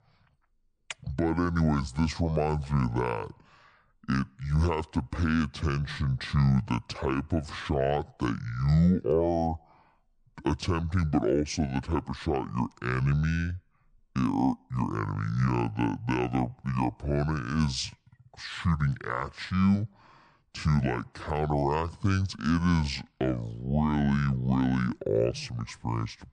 But anyways, this reminds me of that. It you have to pay attention to the type of shot that you are attempting, but also the type of shot your enemy or your enemy, you know, the, the other your opponent is shooting at you to like counteract things it is a really really awesome experience to